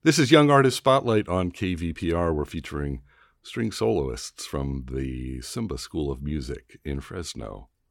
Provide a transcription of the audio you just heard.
This is Young Artist Spotlight on KVPR. We're featuring string soloists from the Simba School of Music in Fresno.